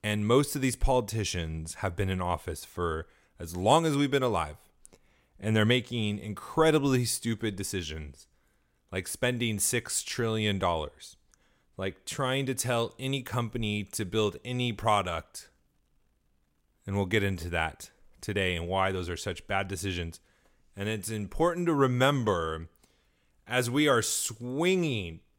And most of these politicians have been in office for as long as we've been alive. And they're making incredibly stupid decisions, like spending $6 trillion, like trying to tell any company to build any product. And we'll get into that today and why those are such bad decisions and it's important to remember as we are swinging